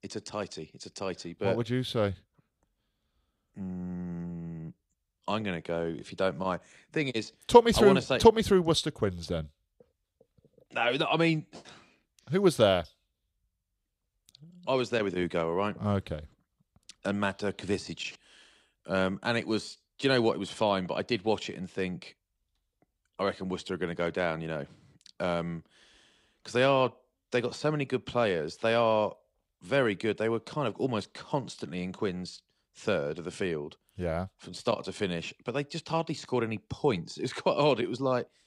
It's a tighty. It's a tighty. But... What would you say? Mm, I'm going to go if you don't mind. Thing is, talk me through, say... through Worcester Quins then. No, no, I mean. Who was there? I was there with Hugo, all right? Okay. And Mata Kvicic. Um And it was, do you know what? It was fine, but I did watch it and think, I reckon Worcester are going to go down, you know? Because um, they are, they got so many good players. They are. Very good, they were kind of almost constantly in Quinn's third of the field, yeah, from start to finish. But they just hardly scored any points, it was quite odd. It was like